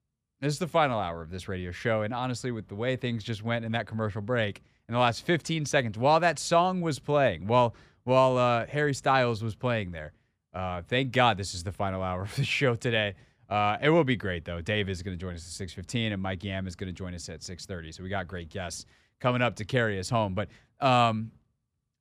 this is the final hour of this radio show and honestly with the way things just went in that commercial break in the last 15 seconds while that song was playing while, while uh, harry styles was playing there uh, thank God, this is the final hour of the show today. Uh, it will be great, though. Dave is going to join us at 6:15, and Mike Yam is going to join us at 6:30. So we got great guests coming up to carry us home. But um,